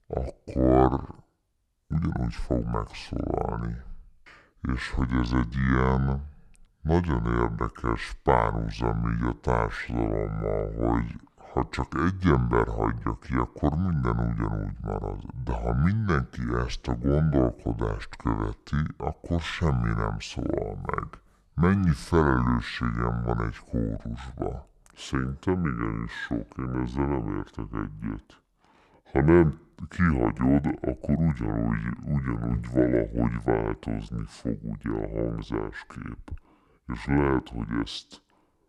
akkor ugyanúgy fog megszólalni. És hogy ez egy ilyen nagyon érdekes párhuzam így a társadalommal, hogy ha csak egy ember hagyja ki, akkor minden ugyanúgy marad. De ha mindenki ezt a gondolkodást követi, akkor semmi nem szólal meg. Mennyi felelősségem van egy kórusba? Szerintem igenis sok, én ezzel nem értek egyet ha nem kihagyod, akkor ugyanúgy, ugyanúgy valahogy változni fog ugye a hangzáskép. És lehet, hogy ezt